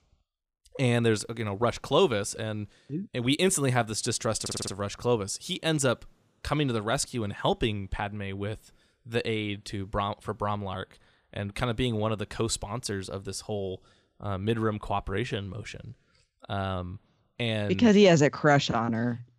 Um, and there's you know Rush Clovis, and and we instantly have this distrust of Rush Clovis. He ends up coming to the rescue and helping Padme with the aid to Bra- for Bromlark, and kind of being one of the co-sponsors of this whole uh, Mid Rim cooperation motion. Um, and because he has a crush on her.